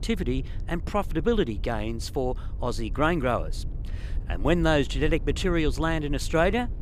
and profitability gains for Aussie grain growers. And when those genetic materials land in Australia?